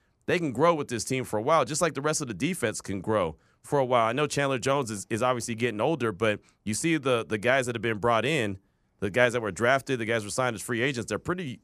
they can grow with this team for a while, just like the rest of the defense can grow for a while. I know Chandler Jones is, is obviously getting older, but you see the the guys that have been brought in, the guys that were drafted, the guys that were signed as free agents. They're pretty